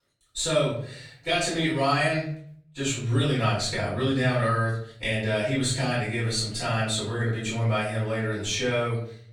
So, got to meet Ryan. Just really nice guy, really down to earth, and uh, he was kind to give us some time. So we're going to be joined by him later in the show.